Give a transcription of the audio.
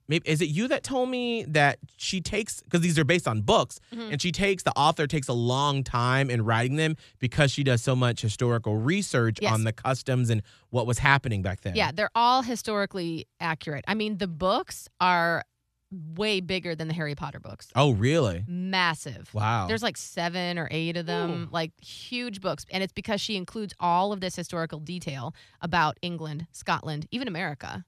maybe is it you that told me that she takes cuz these are based on books mm-hmm. and she takes the author takes a long time in writing them because she does so much historical research yes. on the customs and what was happening back then yeah they're all historically accurate i mean the books are Way bigger than the Harry Potter books. Oh, really? Massive. Wow. There's like seven or eight of them, Ooh. like huge books, and it's because she includes all of this historical detail about England, Scotland, even America.